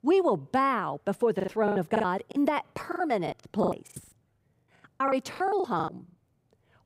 we will bow before the throne of God in that permanent place, our eternal home,